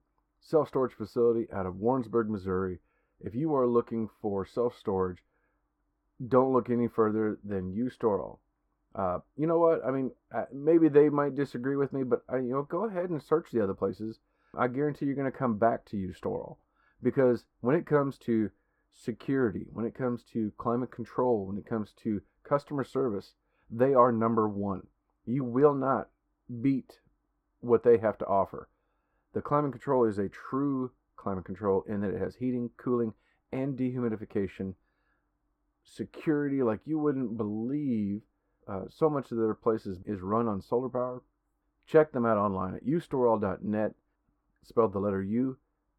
Self Storage Facility out of Warrensburg, Missouri. If you are looking for self storage, don't look any further than U Store All. Uh, you know what I mean I, maybe they might disagree with me but I, you know, go ahead and search the other places. I guarantee you're gonna come back to you, Storal. because when it comes to security, when it comes to climate control, when it comes to customer service, they are number one. you will not beat what they have to offer. The climate control is a true climate control in that it has heating cooling and dehumidification. security like you wouldn't believe, uh, so much of their places is run on solar power. Check them out online at ustorall.net, spelled the letter U